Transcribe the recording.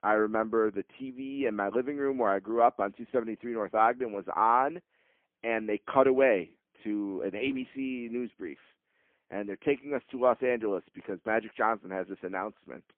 I remember the TV in my living room where I grew up on 273 North Ogden was on, and they cut away to an ABC news brief, and they're taking us to Los Angeles because Magic Johnson has this announcement.